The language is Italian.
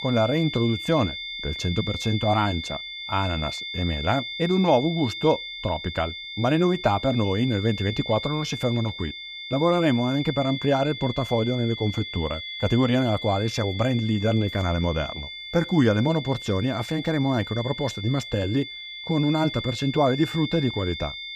la reintroduzione del 100% arancia, ananas e mela, ed un nuovo gusto tropical. Ma le novità per noi nel 2024 non si fermano qui. Lavoreremo anche per ampliare il portafoglio nelle confetture, categoria nella quale siamo brand leader nel canale moderno. Per cui alle monoporzioni affiancheremo anche una proposta di mastelli con un'alta percentuale di frutta e di qualità.